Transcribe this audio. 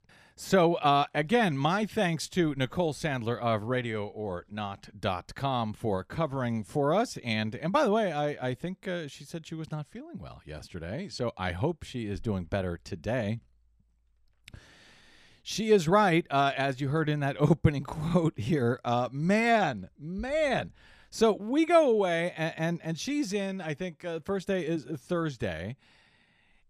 So uh, again, my thanks to Nicole Sandler of radio or Not.com for covering for us. and and by the way, I, I think uh, she said she was not feeling well yesterday. So I hope she is doing better today. She is right, uh, as you heard in that opening quote here, uh, man, man. So we go away and and, and she's in, I think uh, first day is Thursday.